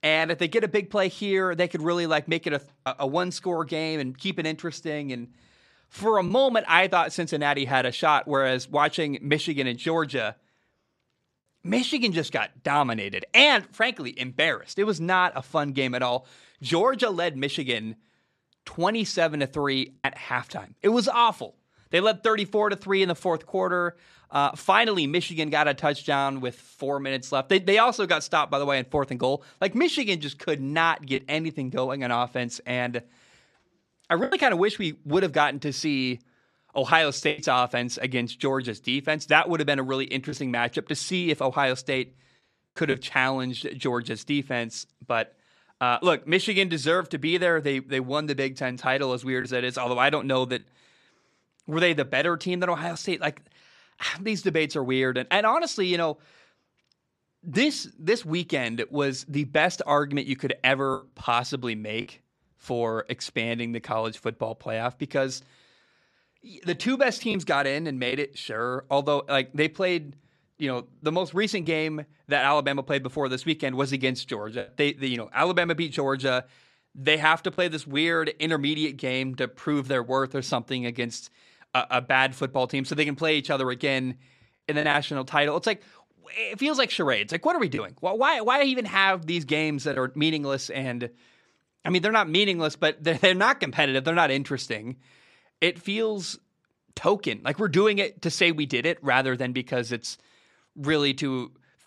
And if they get a big play here, they could really like make it a, a one score game and keep it interesting. And, for a moment i thought cincinnati had a shot whereas watching michigan and georgia michigan just got dominated and frankly embarrassed it was not a fun game at all georgia led michigan 27 to 3 at halftime it was awful they led 34 to 3 in the fourth quarter uh, finally michigan got a touchdown with four minutes left they, they also got stopped by the way in fourth and goal like michigan just could not get anything going on offense and I really kind of wish we would have gotten to see Ohio State's offense against Georgia's defense. That would have been a really interesting matchup to see if Ohio State could have challenged Georgia's defense. But uh, look, Michigan deserved to be there. They they won the Big Ten title, as weird as that is. Although I don't know that were they the better team than Ohio State. Like these debates are weird. And, and honestly, you know, this this weekend was the best argument you could ever possibly make. For expanding the college football playoff because the two best teams got in and made it sure. Although, like they played, you know, the most recent game that Alabama played before this weekend was against Georgia. They, they you know, Alabama beat Georgia. They have to play this weird intermediate game to prove their worth or something against a, a bad football team, so they can play each other again in the national title. It's like it feels like charades. Like, what are we doing? Well, why? Why even have these games that are meaningless and? I mean, they're not meaningless, but they're not competitive. They're not interesting. It feels token. Like we're doing it to say we did it rather than because it's really to